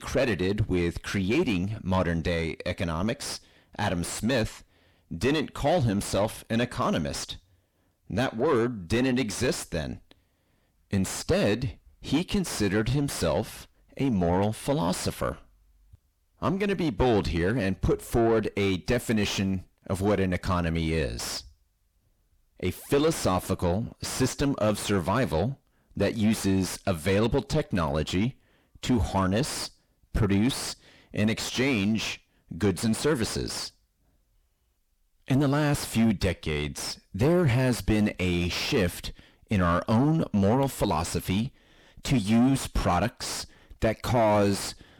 credited with creating modern day economics, Adam Smith, didn't call himself an economist. That word didn't exist then. Instead, he considered himself a moral philosopher i'm going to be bold here and put forward a definition of what an economy is a philosophical system of survival that uses available technology to harness produce and exchange goods and services in the last few decades there has been a shift in our own moral philosophy to use products that cause